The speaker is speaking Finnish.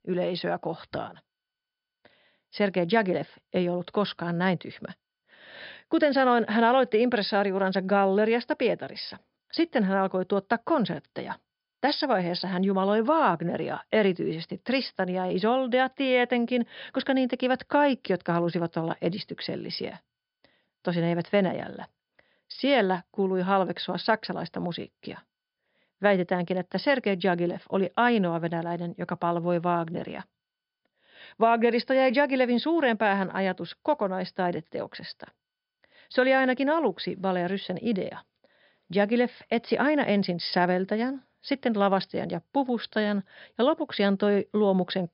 yleisöä kohtaan. Sergei Jagilev ei ollut koskaan näin tyhmä. Kuten sanoin, hän aloitti impressaariuransa Galleriasta Pietarissa. Sitten hän alkoi tuottaa konsertteja. Tässä vaiheessa hän jumaloi Wagneria, erityisesti Tristania ja Isoldea tietenkin, koska niin tekivät kaikki, jotka halusivat olla edistyksellisiä. Tosin eivät Venäjällä. Siellä kuului halveksua saksalaista musiikkia. Väitetäänkin, että Sergei Jagilev oli ainoa venäläinen, joka palvoi Wagneria. Wagnerista jäi Jagilevin suureen päähän ajatus kokonaistaideteoksesta. Se oli ainakin aluksi Balearyssen idea. Jagilev etsi aina ensin säveltäjän sitten lavastajan ja puvustajan ja lopuksi antoi luomuksen